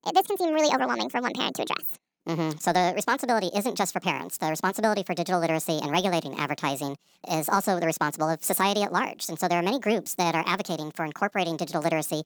this can seem really overwhelming for one parent to address mm-hmm. so the responsibility isn't just for parents the responsibility for digital literacy and regulating advertising is also the responsible of society at large and so there are many groups that are advocating for incorporating digital literacy